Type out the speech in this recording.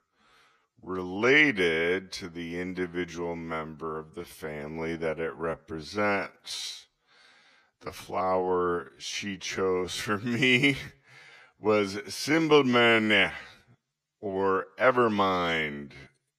related to the individual member of the family that it represents the flower she chose for me was symbolmere or evermind